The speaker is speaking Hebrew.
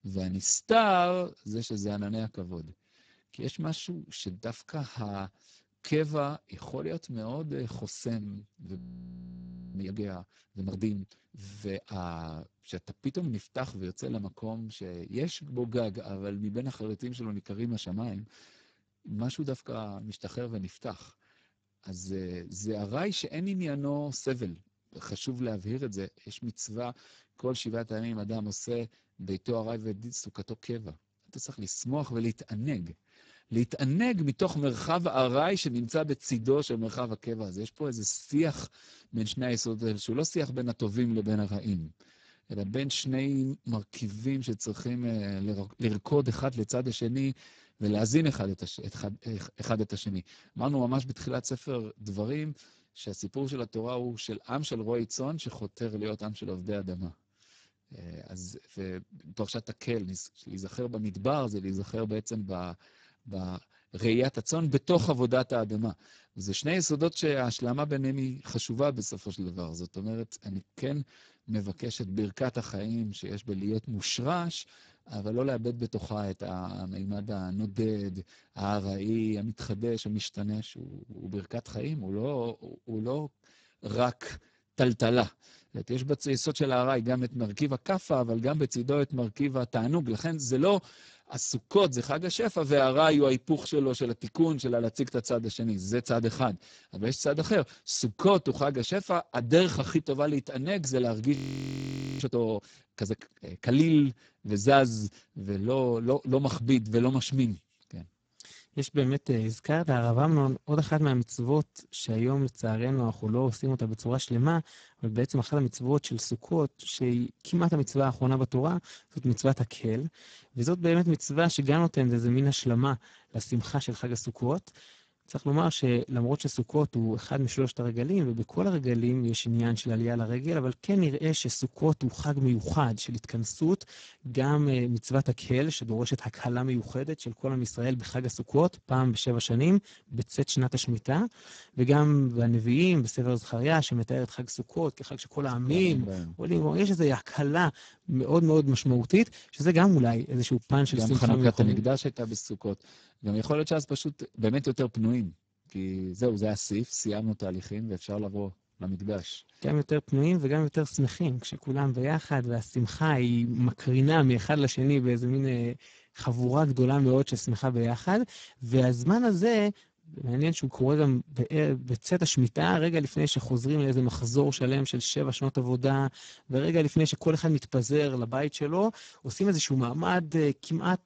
והנסתר זה שזה ענני הכבוד. כי יש משהו שדווקא הקבע יכול להיות מאוד חוסם ומייגע ומרדים, וכשאתה וה... פתאום נפתח ויוצא למקום שיש בו גג, אבל מבין החריצים שלו ניכרים השמיים, משהו דווקא משתחרר ונפתח. אז זה ארעי שאין עניינו סבל. חשוב להבהיר את זה. יש מצווה כל שבעת הימים, אדם עושה ביתו ארעי וסוכתו קבע. אתה צריך לשמוח ולהתענג. להתענג מתוך מרחב הארעי שנמצא בצידו של מרחב הקבע הזה. יש פה איזה שיח בין שני היסודות האלה, שהוא לא שיח בין הטובים לבין הרעים. אלא בין שני מרכיבים שצריכים לרקוד אחד לצד השני ולהזין אחד, הש... אחד את השני. אמרנו ממש בתחילת ספר דברים שהסיפור של התורה הוא של עם של רועי צאן שחותר להיות עם של עובדי אדמה. אז בפרשת הקל, להיזכר במדבר זה להיזכר בעצם ב... בראיית הצאן בתוך עבודת האדמה. וזה שני יסודות שההשלמה ביניהם היא חשובה בסופו של דבר. זאת אומרת, אני כן... מבקש את ברכת החיים שיש בלהיות בלה מושרש, אבל לא לאבד בתוכה את המימד הנודד, הארעי, המתחדש, המשתנה, שהוא ברכת חיים, הוא לא, הוא, הוא לא רק... טלטלה, זאת אומרת, יש ביסוד של הארעי גם את מרכיב הכאפה, אבל גם בצידו את מרכיב התענוג. לכן זה לא הסוכות, זה חג השפע, והארעי הוא ההיפוך שלו, של התיקון, של להציג את הצד השני. זה צד אחד. אבל יש צד אחר. סוכות הוא חג השפע, הדרך הכי טובה להתענג זה להרגיש אותו כזה קליל וזז ולא לא, לא, לא מכביד ולא משמין. יש באמת, uh, הזכרת, הרב אמנון, עוד אחת מהמצוות שהיום לצערנו אנחנו לא עושים אותה בצורה שלמה, אבל בעצם אחת המצוות של סוכות, שהיא כמעט המצווה האחרונה בתורה, זאת מצוות הקהל, וזאת באמת מצווה שגם נותנת איזה מין השלמה לשמחה של חג הסוכות. צריך לומר שלמרות שסוכות הוא אחד משלושת הרגלים, ובכל הרגלים יש עניין של עלייה לרגל, אבל כן נראה שסוכות הוא חג מיוחד של התכנסות, גם מצוות הקהל שדורשת הקהלה מיוחדת של כל עם ישראל בחג הסוכות, פעם בשבע שנים, בצאת שנת השמיטה, וגם בנביאים, בספר זכריה, שמתאר את חג סוכות כחג שכל העמים עולים. כלומר, יש איזו הקהלה מאוד מאוד משמעותית, שזה גם אולי איזשהו פן של שמחה מיוחדת. גם חנוכת המקדש הייתה בסוכות. גם יכול להיות שאז פשוט באמת יותר פנויים, כי זהו, זה הסיף, סיימנו תהליכים ואפשר לבוא למקדש. גם יותר פנויים וגם יותר שמחים, כשכולם ביחד, והשמחה היא מקרינה מאחד לשני באיזה מין אה, חבורה גדולה מאוד ששמחה ביחד, והזמן הזה... מעניין שהוא קורה גם בצאת השמיטה, רגע לפני שחוזרים לאיזה מחזור שלם של שבע שנות עבודה, ורגע לפני שכל אחד מתפזר לבית שלו, עושים איזשהו מעמד,